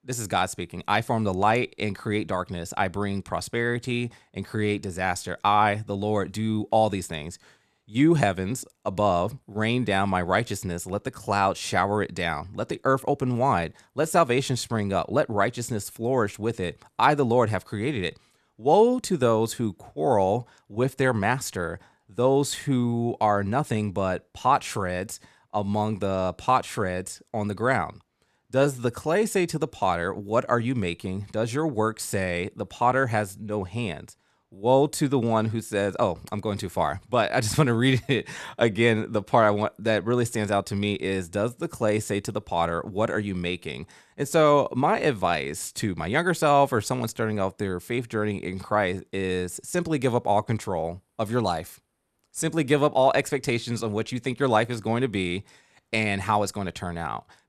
this is god speaking i form the light and create darkness i bring prosperity and create disaster i the lord do all these things you heavens above, rain down my righteousness. Let the clouds shower it down. Let the earth open wide. Let salvation spring up. Let righteousness flourish with it. I, the Lord, have created it. Woe to those who quarrel with their master, those who are nothing but pot shreds among the pot shreds on the ground. Does the clay say to the potter, What are you making? Does your work say, The potter has no hands? woe to the one who says oh i'm going too far but i just want to read it again the part i want that really stands out to me is does the clay say to the potter what are you making and so my advice to my younger self or someone starting out their faith journey in christ is simply give up all control of your life simply give up all expectations of what you think your life is going to be and how it's going to turn out.